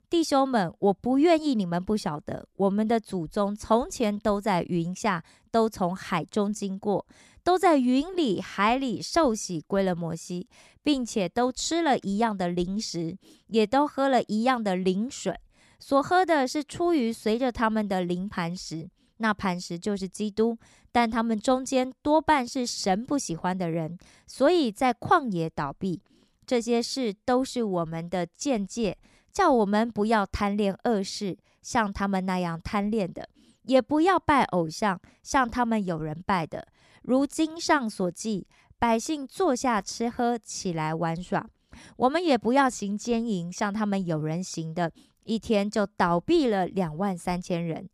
弟兄们，我不愿意你们不晓得，我们的祖宗从前都在云下，都从海中经过，都在云里海里受洗归了摩西，并且都吃了一样的零食，也都喝了一样的灵水。所喝的是出于随着他们的灵磐石，那磐石就是基督。但他们中间多半是神不喜欢的人，所以在旷野倒闭。这些事都是我们的见解。叫我们不要贪恋恶事，像他们那样贪恋的；也不要拜偶像，像他们有人拜的。如经上所记，百姓坐下吃喝，起来玩耍。我们也不要行奸淫，像他们有人行的；一天就倒闭了两万三千人